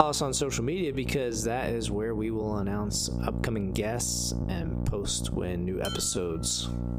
us on social media because that is where we will announce upcoming guests and post when new episodes